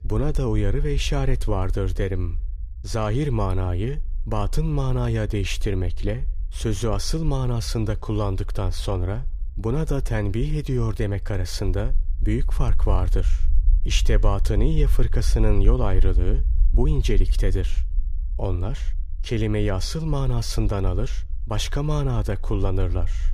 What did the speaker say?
buna da uyarı ve işaret vardır derim. Zahir manayı batın manaya değiştirmekle sözü asıl manasında kullandıktan sonra buna da tenbih ediyor demek arasında büyük fark vardır. İşte batıniye fırkasının yol ayrılığı bu inceliktedir. Onlar kelimeyi asıl manasından alır, başka manada kullanırlar.